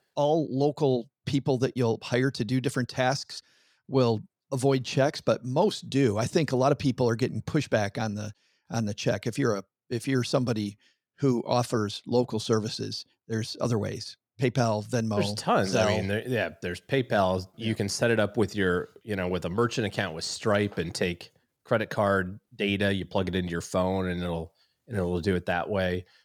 all local people that you'll hire to do different tasks will avoid checks, but most do. I think a lot of people are getting pushback on the on the check. if you're a if you're somebody who offers local services, There's other ways, PayPal, Venmo. There's tons. I mean, yeah. There's PayPal. You can set it up with your, you know, with a merchant account with Stripe and take credit card data. You plug it into your phone, and it'll and it'll do it that way.